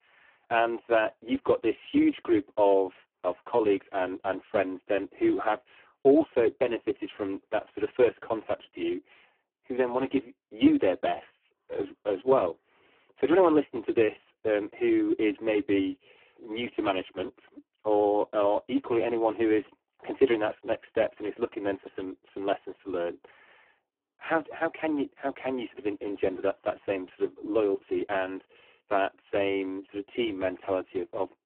and that you've got this huge group of of colleagues and and friends then who have also benefited from that sort of first contact with you, who then want to give you their best as as well. So, to anyone listening to this um, who is maybe new to management. Or, or equally, anyone who is considering that next steps and is looking then for some some lessons to learn, how how can you how can you sort of engender that, that same sort of loyalty and that same sort of team mentality of, of,